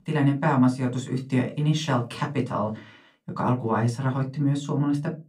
pääomasijoitusyhtiö Initial Capital, joka alkuvaiheessa rahoitti myös suomalaista